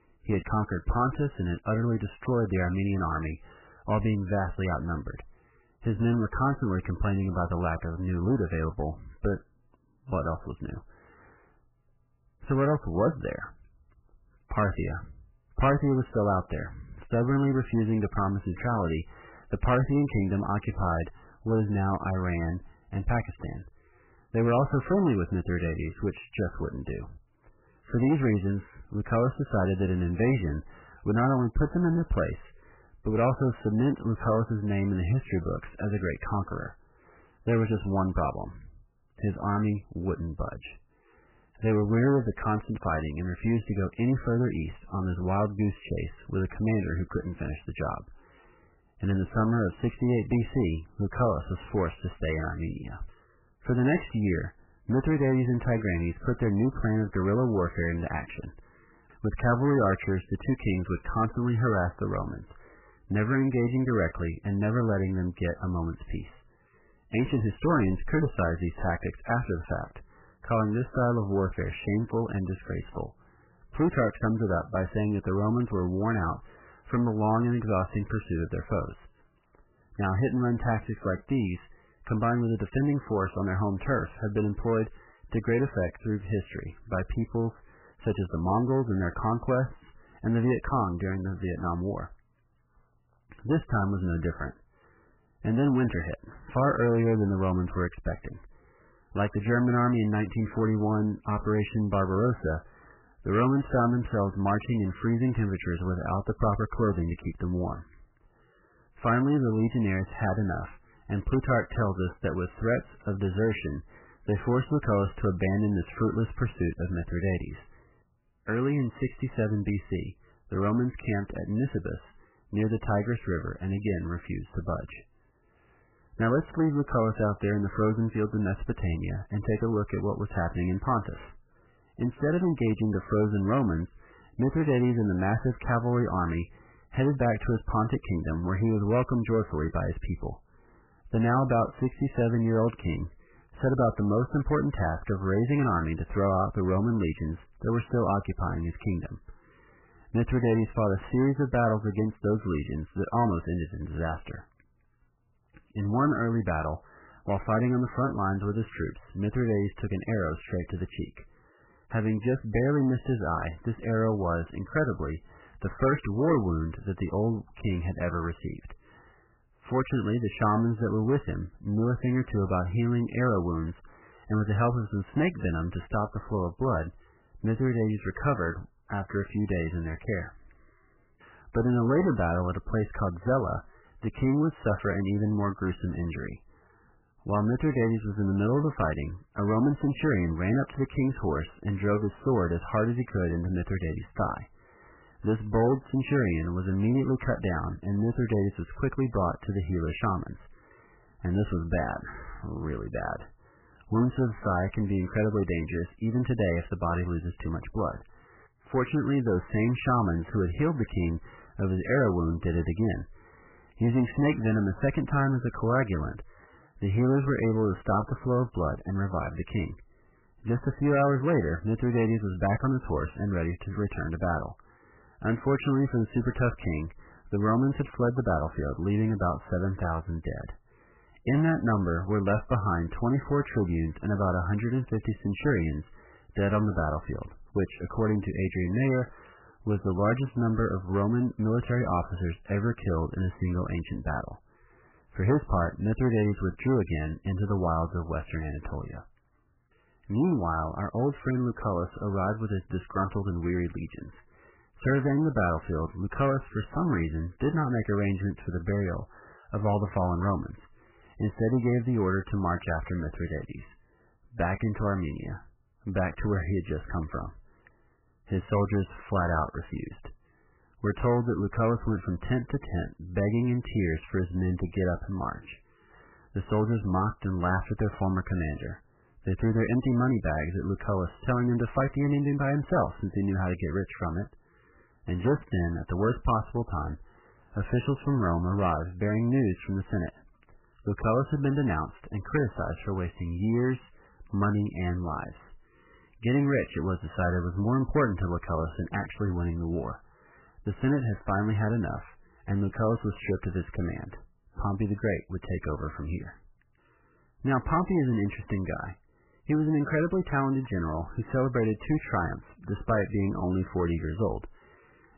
he had conquered pontus and had utterly destroyed the armenian army all being vastly outnumbered his men were constantly complaining about the lack of new loot available but what else was new so what else was there parthia parthia was still out there stubbornly refusing to promise neutrality the parthian kingdom occupied what is now iran and pakistan they were also friendly with mithridates which just wouldn't do for these reasons lucullus decided that an invasion would not only put them in their place but would also cement lucullus's name in the history books as a great conqueror there was just one problem his army wouldn't budge they were weary of the constant fighting and refused to go any further east on this wild goose chase with a commander who couldn't finish the job and in the summer of sixty eight b.C., Lucullus was forced to stay in Armenia. For the next year, Mithridates and Tigranes put their new plan of guerrilla warfare into action. With cavalry archers, the two kings would constantly harass the Romans, never engaging directly and never letting them get a moment's peace. Ancient historians criticized these tactics after the fact, calling this style of warfare shameful and disgraceful. Plutarch sums it up by saying that the Romans were worn out. From the long and exhausting pursuit of their foes. Now, hit and run tactics like these, combined with a defending force on their home turf, have been employed to great effect through history by peoples such as the Mongols in their conquests and the Viet Cong during the Vietnam War. This time was no different. And then winter hit, far earlier than the Romans were expecting. Like the German army in 1941, Operation Barbarossa. The Romans found themselves marching in freezing temperatures without the proper clothing to keep them warm. Finally, the legionaries had enough, and Plutarch tells us that with threats of desertion they forced Lucullus to abandon this fruitless pursuit of Mithridates. Early in 67 BC, the Romans camped at Nisibis near the Tigris River and again refused to budge. Now, let's leave Lucullus out there in the frozen fields of Mesopotamia and take a look at what was happening in Pontus. Instead of engaging the frozen Romans, Mithridates and the massive cavalry army headed back to his Pontic kingdom, where he was welcomed joyfully by his people. The now about 67 year old king set about the most important task of raising an army to throw out the Roman legions that were still occupying his kingdom. Mithridates fought a series of battles against those legions that almost ended in disaster. In one early battle, while fighting on the front lines with his troops, Mithridates took an arrow straight to the cheek. Having just barely missed his eye, this arrow was, incredibly, the first war wound that the old king had ever received. Fortunately, the shamans that were with him knew a thing or two about healing arrow wounds, and with the help of some snake venom to stop the flow of blood, Mithridates recovered after a few days in their care. But in a later battle at a place called Zela, the king would suffer an even more gruesome injury. While Mithridates was in the middle of the fighting, a Roman centurion ran up to the king's horse and drove his sword as hard as he could into Mithridates' thigh. This bold centurion was immediately cut down, and Mithridates was quickly brought to the healer shamans. And this was bad, really bad. Wounds to the thigh can be incredibly dangerous even today if the body loses too much blood. Fortunately, those same shamans who had healed the king of his arrow wound did it again. Using snake venom a second time as a coagulant, the healers were able to stop the flow of blood and revive the king. Just a few hours later, Mithridates was back on his horse and ready to return to battle. Unfortunately for the super-tough king, the Romans had fled the battlefield, leaving about seven thousand dead. In that number were left behind twenty-four tribunes and about a hundred and fifty centurions dead on the battlefield. Which, according to Adrian Mayer, was the largest number of Roman military officers ever killed in a single ancient battle. For his part, Mithridates withdrew again into the wilds of western Anatolia. Meanwhile, our old friend Lucullus arrived with his disgruntled and weary legions. Surveying the battlefield, Lucullus, for some reason, did not make arrangements for the burial of all the fallen Romans. Instead, he gave the order to march after Mithridates back into Armenia, back to where he had just come from. His soldiers flat out refused we told that Lucullus went from tent to tent, begging in tears for his men to get up and march. The soldiers mocked and laughed at their former commander. They threw their empty money bags at Lucullus, telling him to fight the enemy by himself since he knew how to get rich from it. And just then, at the worst possible time, officials from Rome arrived bearing news from the Senate. Lucullus had been denounced and criticized for wasting years, money and lives. Getting rich, it was decided, was more important to Lucullus than actually winning the war. The Senate had finally had enough, and Lucullus was stripped of his command. Pompey the Great would take over from here. Now, Pompey is an interesting guy. He was an incredibly talented general who celebrated two triumphs despite being only 40 years old.